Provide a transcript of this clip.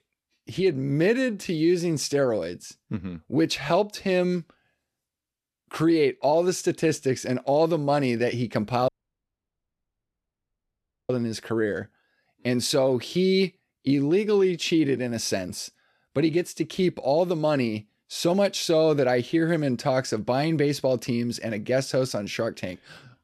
He admitted to using steroids, mm-hmm. which helped him create all the statistics and all the money that he compiled in his career." And so he illegally cheated in a sense, but he gets to keep all the money so much so that I hear him in talks of buying baseball teams and a guest host on Shark Tank.